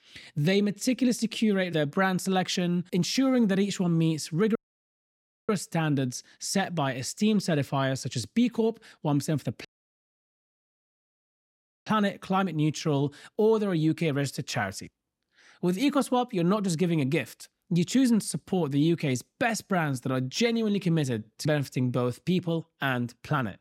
They meticulously curate their brand selection, ensuring that each one meets rigorous standards set by esteemed certifiers such as B Corp, one percent for the Planet, climate neutral, or they're a UK registered charity. With EcoSwap, you're not just giving a gift; you're choosing to support the UK's best brands that are genuinely committed to benefiting both people and planet.